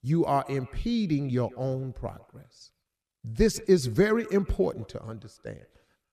you are impeding your own progress. This is very important to understand.